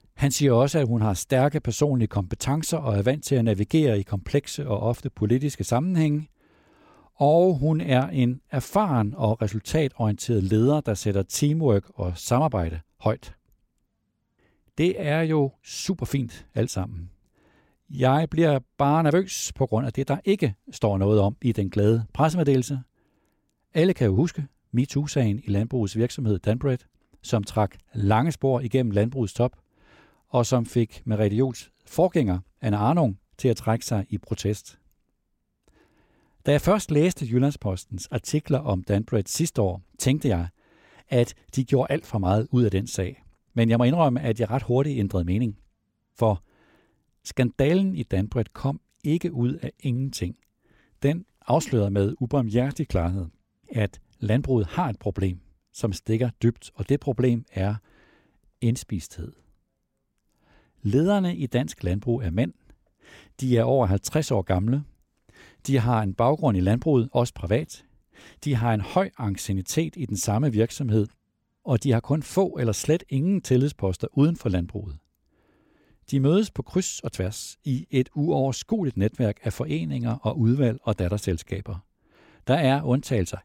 Han siger også, at hun har stærke personlige kompetencer og er vant til at navigere i komplekse og ofte politiske sammenhænge. Og hun er en erfaren og resultatorienteret leder, der sætter teamwork og samarbejde højt. Det er jo super fint alt sammen. Jeg bliver bare nervøs på grund af det, der ikke står noget om i den glade pressemeddelelse. Alle kan jo huske MeToo-sagen i landbrugets virksomhed Danbred, som trak lange spor igennem landbrugets top, og som fik med radios forgænger Anna Arnung til at trække sig i protest. Da jeg først læste Jyllandspostens artikler om Danbred sidste år, tænkte jeg, at de gjorde alt for meget ud af den sag. Men jeg må indrømme, at jeg ret hurtigt ændrede mening. For Skandalen i Danbredt kom ikke ud af ingenting. Den afslører med uparmjertig klarhed, at landbruget har et problem, som stikker dybt, og det problem er indspisthed. Lederne i dansk landbrug er mænd. De er over 50 år gamle. De har en baggrund i landbruget, også privat. De har en høj ansenitet i den samme virksomhed. Og de har kun få eller slet ingen tillidsposter uden for landbruget. De mødes på kryds og tværs i et uoverskueligt netværk af foreninger og udvalg og datterselskaber. Der er undtagelser,